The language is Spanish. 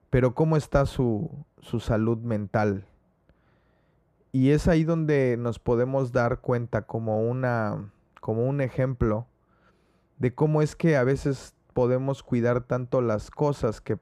pero cómo está su su salud mental. Y es ahí donde nos podemos dar cuenta como una como un ejemplo de cómo es que a veces podemos cuidar tanto las cosas que